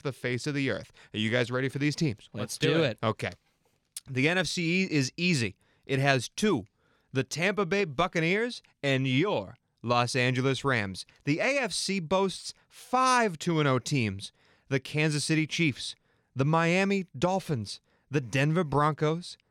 the face of the earth? Are you guys ready for these teams? Let's, Let's do it. it. Okay. The NFC is easy, it has two the Tampa Bay Buccaneers and your Los Angeles Rams. The AFC boasts five 2-0 teams: the Kansas City Chiefs, the Miami Dolphins, the Denver Broncos,